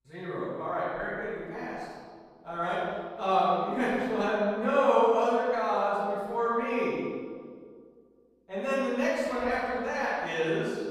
Zero. All right, very good. You passed. All right. Um, you have, shall have no other gods before me. And then the next one after that is